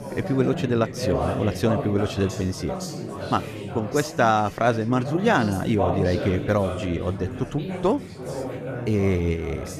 è più veloce dell'azione, o l'azione è più veloce del pensiero. Ma con questa frase marzulliana, io direi che per oggi ho detto tutto. e